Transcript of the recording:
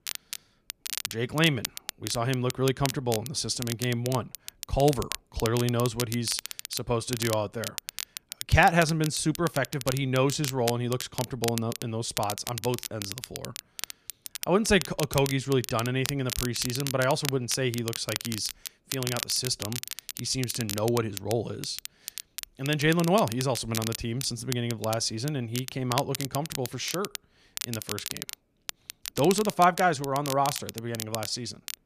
jake lehman we saw him look really comfortable in the system in game one Culver clearly knows what he's supposed to do out there. Cat hasn't been super effective, but he knows his role and he looks comfortable in the in those spots on both ends of the floor. I wouldn't say Okogi's really done anything in the preseason, but I also wouldn't say he looks like he's feeling out the system. He seems to know what his role is. And then Jalen Noel, he's also been on the team since the beginning of last season and he came out looking comfortable for sure in the first game. Those are the five guys who were on the roster at the beginning of last season.